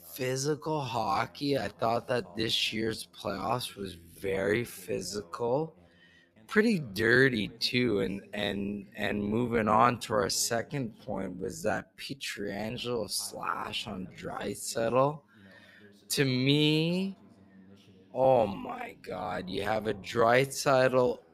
physical hockey. I thought that this year's playoffs was very physical pretty dirty too and, and and moving on to our second point was that Petriangelo slash on settle to me oh my god you have a drysdale